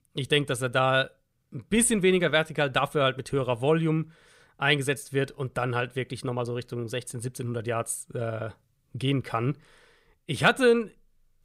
ich denke, dass er da ein bisschen weniger vertikal dafür halt mit höherer Volume eingesetzt wird und dann halt wirklich noch mal so Richtung 16, 1700 Yards äh, gehen kann. Ich hatte